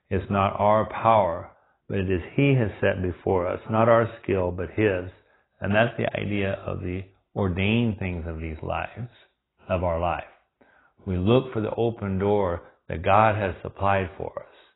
It's not our power, but it is He has set before us, not our skill, but His. And that's the idea of the ordained things of these lives, of our life. We look for the open door that God has supplied for us,